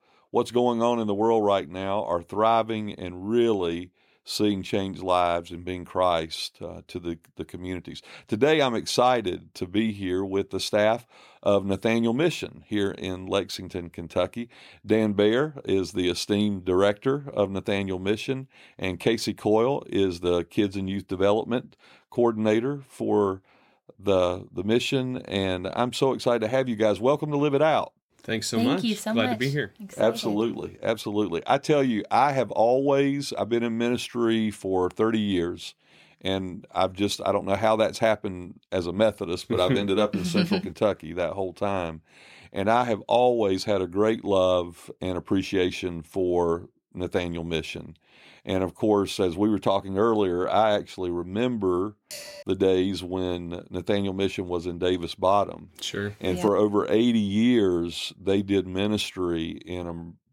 what's going on in the world right now, are thriving and really seeing changed lives and being christ uh, to the, the communities today i'm excited to be here with the staff of nathaniel mission here in lexington kentucky dan baer is the esteemed director of nathaniel mission and casey coyle is the kids and youth development coordinator for the the mission and i'm so excited to have you guys welcome to live it out thanks so thank much thank you so glad much glad to be here Excited. absolutely absolutely i tell you i have always i've been in ministry for 30 years and i've just i don't know how that's happened as a methodist but i've ended up in central kentucky that whole time and i have always had a great love and appreciation for nathaniel mission and of course as we were talking earlier i actually remember the days when Nathaniel Mission was in Davis Bottom, sure, and yeah. for over eighty years they did ministry in a